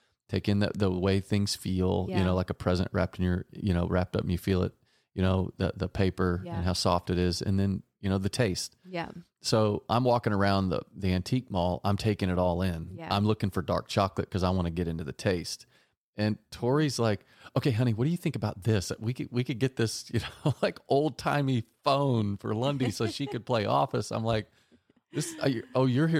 take in the, the way things feel, yeah. you know like a present wrapped in your you know wrapped up and you feel it, you know the, the paper yeah. and how soft it is, and then you know the taste. yeah. So I'm walking around the, the antique mall, I'm taking it all in. Yeah. I'm looking for dark chocolate because I want to get into the taste. And Tori's like, okay, honey, what do you think about this? We could we could get this, you know, like old timey phone for Lundy so she could play Office. I'm like, this. Are you, oh, you're